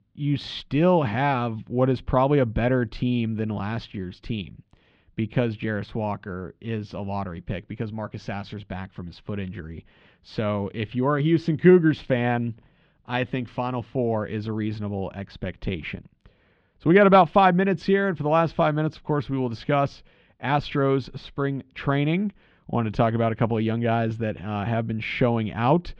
you still have what is probably a better team than last year's team because Jairus Walker is a lottery pick, because Marcus Sasser's back from his foot injury. So if you are a Houston Cougars fan, I think Final Four is a reasonable expectation. So we got about five minutes here. And for the last five minutes, of course, we will discuss Astros' spring training wanted to talk about a couple of young guys that uh, have been showing out